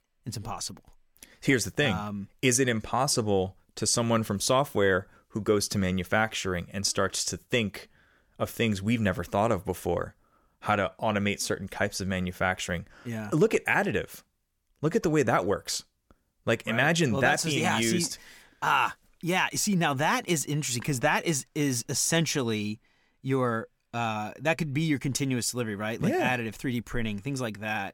it's impossible Here's the thing: um, Is it impossible to someone from software who goes to manufacturing and starts to think of things we've never thought of before? How to automate certain types of manufacturing? Yeah, look at additive. Look at the way that works. Like, right. imagine well, that that's just, being yeah, used. Ah, uh, yeah. see, now that is interesting because that is is essentially your. Uh, that could be your continuous delivery, right? Like yeah. additive 3D printing, things like